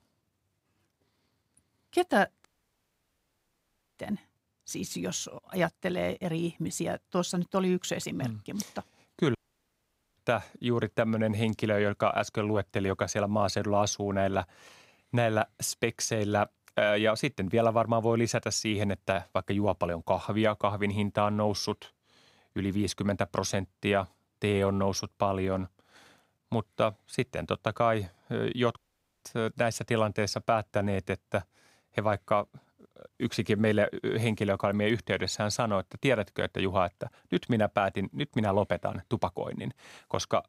Ketä tämä eniten? Siis jos ajattelee eri ihmisiä. Tuossa nyt oli yksi esimerkki, mm. mutta. Kyllä, että juuri tämmöinen henkilö, joka äsken luetteli, joka siellä maaseudulla asuu näillä, näillä spekseillä. Ja sitten vielä varmaan voi lisätä siihen, että vaikka juo paljon kahvia, kahvin hinta on noussut yli 50 prosenttia, tee on noussut paljon. Mutta sitten totta kai jotkut näissä tilanteissa päättäneet, että he vaikka yksikin meille henkilö, joka oli meidän yhteydessään, sanoi, että tiedätkö, että Juha, että nyt minä päätin, nyt minä lopetan tupakoinnin. Koska